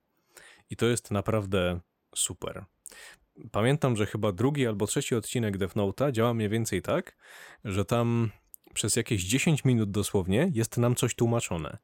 I to jest naprawdę super. Pamiętam, że chyba drugi albo trzeci odcinek Death Note'a działa mniej więcej tak, że tam przez jakieś 10 minut dosłownie jest nam coś tłumaczone